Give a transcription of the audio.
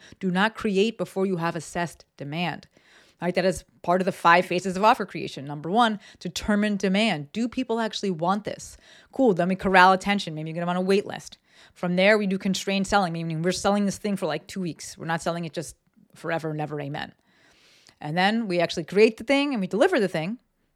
do not create before you have assessed demand. Right? That is Part of the five phases of offer creation. Number one, determine demand. Do people actually want this? Cool. Then we corral attention. Maybe you get them on a wait list. From there, we do constrained selling, meaning we're selling this thing for like two weeks. We're not selling it just forever, never, amen. And then we actually create the thing and we deliver the thing.